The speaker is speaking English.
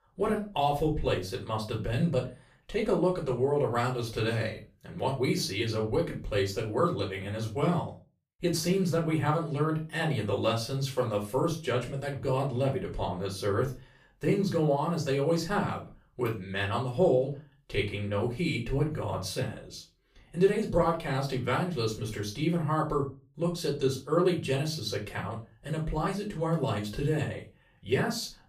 What an awful place it must have been! But take a look at the world around us today, and what we see is a wicked place that we're living in as well. It seems that we haven't learned any of the lessons from the first judgment that God levied upon this earth. Things go on as they always have, with men on the whole taking no heed to what God says. In today's broadcast, evangelist Mr. Stephen Harper looks at this early Genesis account and applies it to our lives today. Yes,